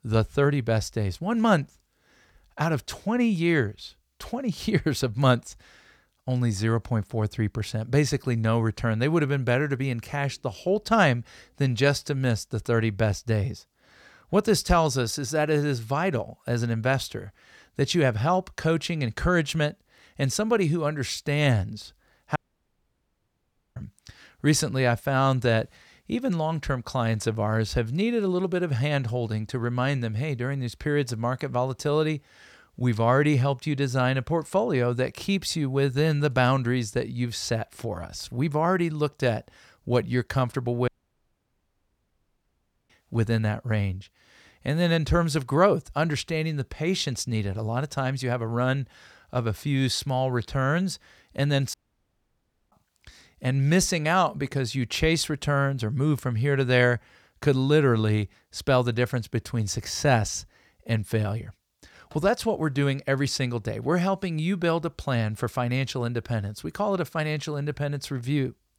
the 30 best days. One month out of 20 years, 20 years of months, only 0.43%. Basically, no return. They would have been better to be in cash the whole time than just to miss the 30 best days. What this tells us is that it is vital as an investor that you have help, coaching, encouragement, and somebody who understands how term. Recently, I found that even long term clients of ours have needed a little bit of hand holding to remind them hey, during these periods of market volatility, we've already helped you design a portfolio that keeps you within the boundaries that you've set for us. We've already looked at what you're comfortable with, within that range. And then, in terms of growth, understanding the patience needed. A lot of times you have a run of a few small returns, and then suddenly and missing out because you chase returns or move from here to there could literally spell the difference between success and failure. Well, that's what we're doing every single day. We're helping you build a plan for financial independence. We call it a financial independence review